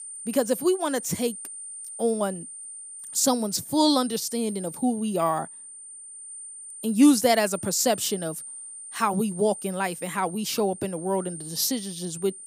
because if we want to take on someone's full understanding of who we are and use that as a perception of how we walk in life and how we show up in the world and the decisions with,